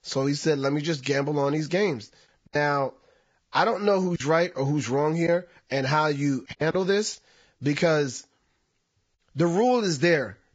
So he said, let me just gamble on these games. Now, I don't know who's right or who's wrong here and how you handle this because the rule is there